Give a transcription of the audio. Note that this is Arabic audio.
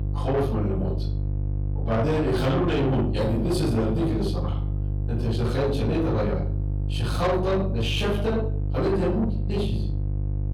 خوف من الموت وبعدين يخلونه يموت يعني ذيس از ridiculous صراحه انت شليت الريال شخلطه نشفته خليته يموت ليش